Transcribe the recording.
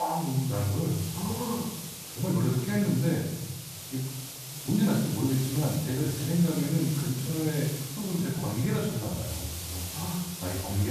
나는 거예요. 그래서 허! 정말 놀라서 깼는데, 이게. 뭔지는 아직도 모르겠지만 제가 제 생각에는 근처에 숙소 근처에 번개가 쳤나 봐요. 그래서 아, 이